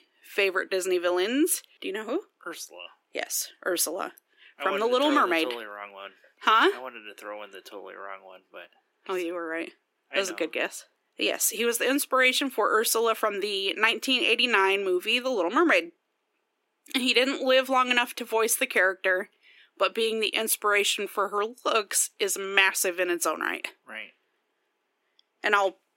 favorite Disney villains. Do you know who? Ursula. Yes, Ursula from I the Little totally Mermaid. The totally wrong one huh i wanted to throw in the totally wrong one but oh you were right that I was know. a good guess yes he was the inspiration for ursula from the 1989 movie the little mermaid he didn't live long enough to voice the character but being the inspiration for her looks is massive in its own right right and i'll